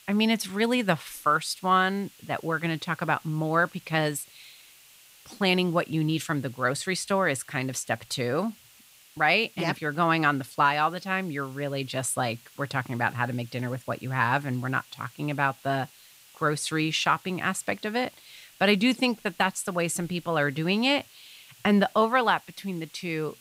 I mean, it's really the first one that we're going to talk about more because planning what you need from the grocery store is kind of step two right and yep. if you're going on the fly all the time you're really just like we're talking about how to make dinner with what you have and we're not talking about the grocery shopping aspect of it but i do think that that's the way some people are doing it and the overlap between the two